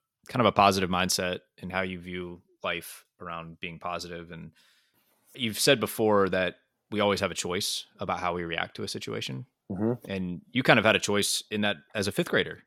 Kind of a positive mindset and how you view life around being positive, and you've said before that we always have a choice about how we react to a situation. Mm-hmm. And you kind of had a choice in that as a fifth grader.